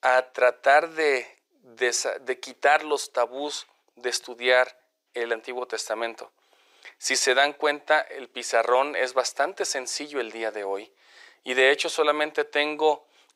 a tratar de, de, de quitar los tabús de estudiar el Antiguo Testamento. Si se dan cuenta, el pizarrón es bastante sencillo el día de hoy. Y de hecho solamente tengo